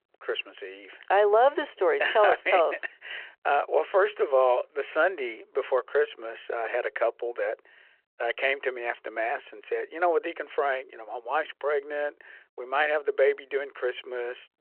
christmas eve i love this story tell us tell us Uh, well, first of all, the Sunday before Christmas, uh, I had a couple that uh, came to me after Mass and said, "You know, well, Deacon Frank, you know, my wife's pregnant. We might have the baby during Christmas.